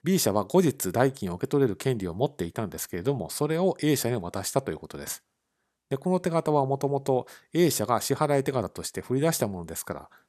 B 社は後日代金を受け取れる権利を持っていたんですけれどもそれを A 社に渡したということです。でこの手形はもともと A 社が支払い手形として振り出したものですから